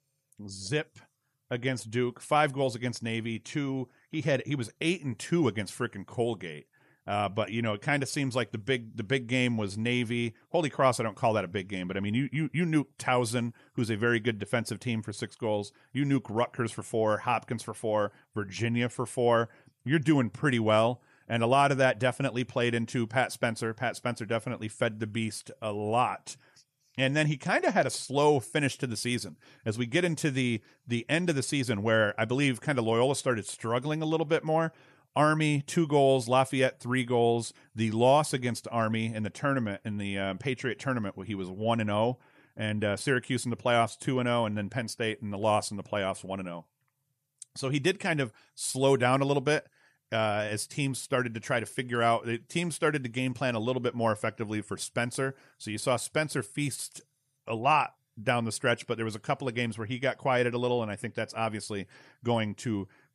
zip against Duke. Five goals against Navy. Two. He had. He was eight and two against freaking Colgate. Uh, but you know it kind of seems like the big the big game was Navy Holy Cross I don't call that a big game, but i mean you you you nuke Towson, who's a very good defensive team for six goals, you nuke Rutgers for four, Hopkins for four, Virginia for four you're doing pretty well, and a lot of that definitely played into Pat Spencer, Pat Spencer definitely fed the beast a lot, and then he kind of had a slow finish to the season as we get into the the end of the season where I believe kind of Loyola started struggling a little bit more army two goals lafayette three goals the loss against army in the tournament in the uh, patriot tournament where he was 1-0 and and uh, syracuse in the playoffs 2-0 and and then penn state in the loss in the playoffs 1-0 and so he did kind of slow down a little bit uh, as teams started to try to figure out the teams started to game plan a little bit more effectively for spencer so you saw spencer feast a lot down the stretch but there was a couple of games where he got quieted a little and i think that's obviously going to